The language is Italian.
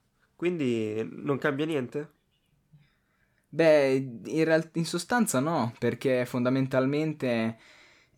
quindi non cambia niente? Beh, in, real- in sostanza no, perché fondamentalmente.